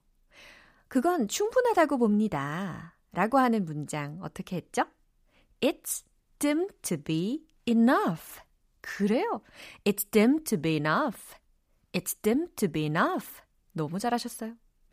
그건 충분하다고 봅니다라고 하는 문장 어떻게 했죠? It's dim to be enough. 그래요. It's dim to be enough. It's dim to be enough. 너무 잘하셨어요.